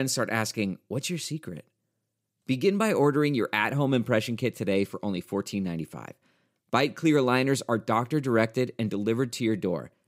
start asking what's your secret begin by ordering your at-home impression kit today for only $14.95 bite clear aligners are doctor directed and delivered to your door